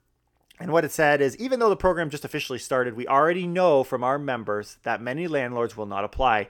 And what it said is even though the program just officially started, we already know from our members that many landlords will not apply,